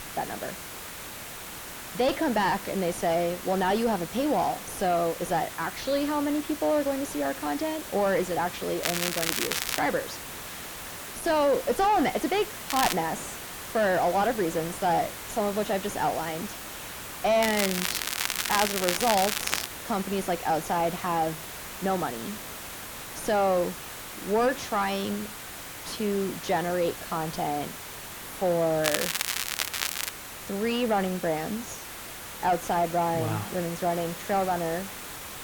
that number they come back and they say, well now you have a paywall. So is that actually how many people are going to see our content or is it actually only going to be your subscribers? So, it's all a me- it's a big hot mess for a lot of reasons that some of which I've just outlined. And as a result, companies like outside have no money. So, we're trying to generate content for Three running brands, outside run, wow. women's running, trail runner,